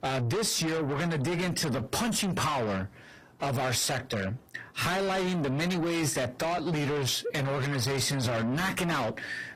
Uh, this year, we're going to dig into the punching power of our sector, highlighting the many ways that thought leaders and organizations are knocking out